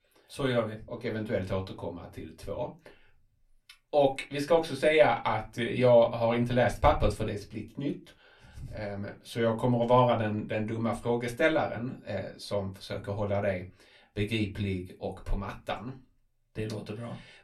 Så gör vi och eventuellt återkomma till två. Och vi ska också säga att jag har inte läst pappret för det är nytt. Så jag kommer att vara den, den dumma frågeställaren eh, som försöker hålla dig begriplig och på mattan. Det låter bra.